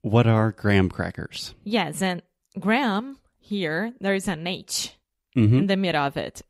what are graham crackers? Yes. And graham here, there is an H mm-hmm. in the middle of it.